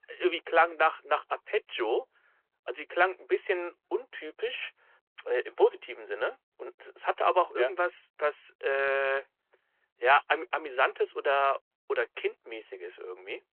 Irgendwie klang nach Apeggio, nach Also, die klang ein bisschen untypisch äh, im positiven Sinne. Und es hatte aber auch irgendwas, ja. was, äh, ja, am, amüsantes oder, oder kindmäßiges irgendwie.